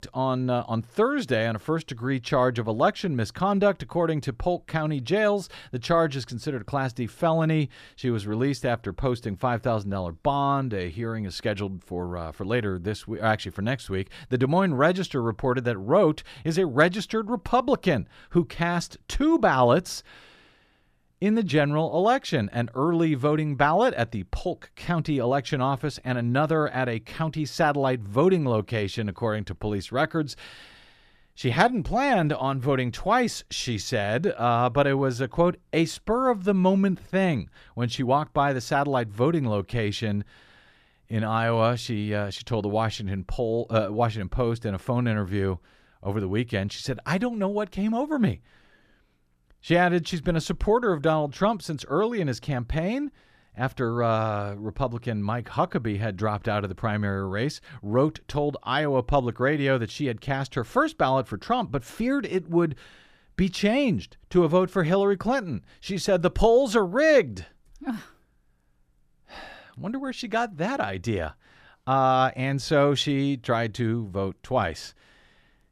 on uh, on Thursday on a first degree charge of election misconduct according to Polk County jails the charge is considered a class D felony she was released after posting $5000 bond a hearing is scheduled for uh, for later this week actually for next week the Des Moines Register reported that Rote is a registered republican who cast two ballots in the general election, an early voting ballot at the Polk County Election Office and another at a county satellite voting location, according to police records. She hadn't planned on voting twice, she said, uh, but it was a quote, a spur of the moment thing. When she walked by the satellite voting location in Iowa, she, uh, she told the Washington, Poll, uh, Washington Post in a phone interview over the weekend, she said, I don't know what came over me she added she's been a supporter of donald trump since early in his campaign after uh, republican mike huckabee had dropped out of the primary race wrote told iowa public radio that she had cast her first ballot for trump but feared it would be changed to a vote for hillary clinton she said the polls are rigged wonder where she got that idea uh, and so she tried to vote twice